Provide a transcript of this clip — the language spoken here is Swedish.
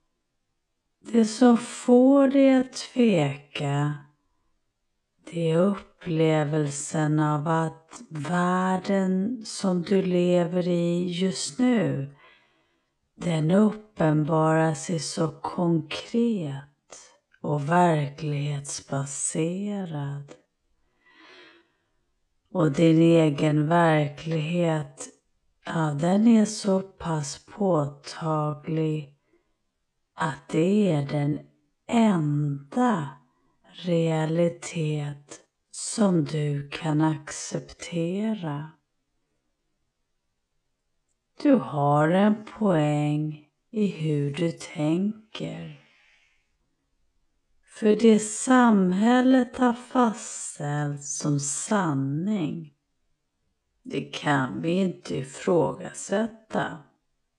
Det som får dig att tveka, det är upplevelsen av att världen som du lever i just nu den uppenbarar sig så konkret och verklighetsbaserad. Och din egen verklighet, ja, den är så pass påtaglig att det är den enda realitet som du kan acceptera. Du har en poäng i hur du tänker. För det samhället har fastställt som sanning, det kan vi inte ifrågasätta.